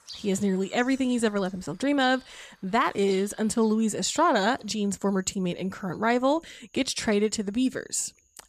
He has nearly everything he's ever let himself dream of. That is, until Louise Estrada, Gene's former teammate and current rival, gets traded to the Beavers.